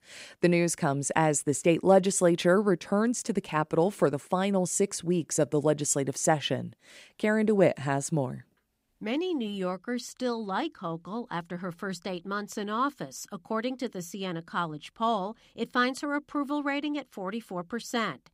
The news comes as the state legislature returns to the Capitol for the final six weeks of the legislative session. Karen DeWitt has more. Many New Yorkers still like Hochul after her first eight months in office. According to the Siena College poll, it finds her approval rating at 44 percent.